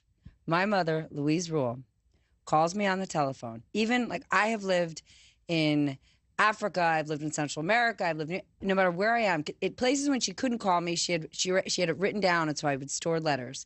my mother Louise Rule calls me on the telephone. Even like I have lived in Africa, I've lived in Central America, I've lived in, no matter where I am. It places when she couldn't call me, she had she she had it written down, and so I would store letters.